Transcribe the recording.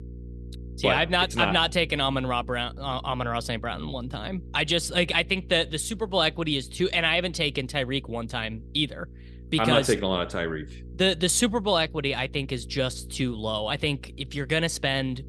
yeah, I've not, not I've not taken Amon Ra- Ross uh, Amon Ra- St. Brown one time. I just like I think that the Super Bowl equity is too, and I haven't taken Tyreek one time either. Because I'm not taking a lot of Tyreek. The the Super Bowl equity I think is just too low. I think if you're gonna spend